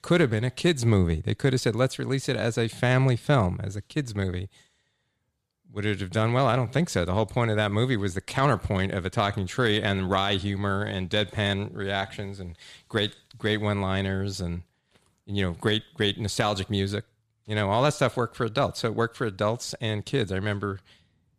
could have been a kids' movie. They could have said, "Let's release it as a family film, as a kids' movie." Would it have done well? I don't think so. The whole point of that movie was the counterpoint of a talking tree and wry humor and deadpan reactions and great, great one-liners and. You know, great, great nostalgic music. You know, all that stuff worked for adults. So it worked for adults and kids. I remember